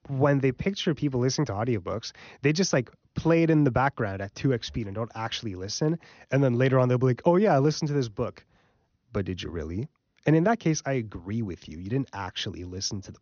when they picture people listening to audiobooks, they just like play it in the background at two x speed and don't actually listen. And then later on, they'll be like, "Oh yeah, I listened to this book," but did you really? And in that case, I agree with you. You didn't actually listen to the